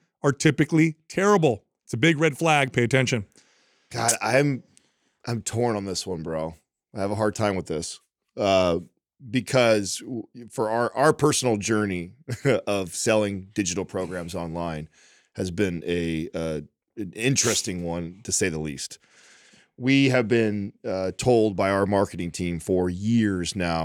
are typically terrible. It's a big red flag, pay attention. God, I'm I'm torn on this one, bro. I have a hard time with this. Uh because for our our personal journey of selling digital programs online has been a uh an interesting one to say the least. We have been uh, told by our marketing team for years